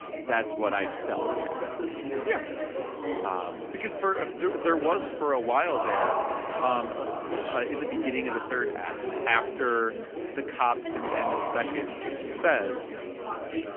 That's what I felt happened um because for, if there there was for a while there um uh, uh, in the beginning of the third act after the cop in the end of the second says